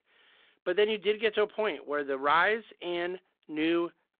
But then you did get to a point where the rise in new